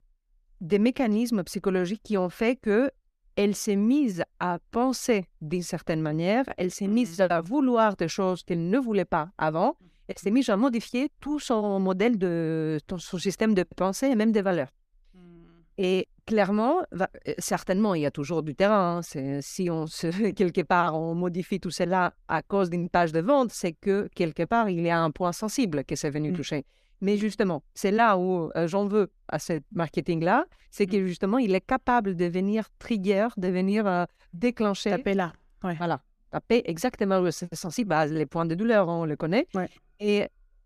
des mécanismes psychologiques qui ont fait que... Elle s'est mise à penser d'une certaine manière. Elle s'est mise à vouloir des choses qu'elle ne voulait pas avant. Elle s'est mise à modifier tout son modèle de tout son système de pensée et même des valeurs. Et clairement, certainement, il y a toujours du terrain. Hein. C'est, si on se, quelque part on modifie tout cela à cause d'une page de vente, c'est que quelque part il y a un point sensible qui s'est venu mmh. toucher. Mais justement, c'est là où euh, j'en veux à ce marketing-là, c'est mmh. que justement, il est capable de venir trigger, de venir euh, déclencher. Taper là. Ouais. Voilà. Taper exactement où c'est sensible, les points de douleur, on le connaît. Ouais. Et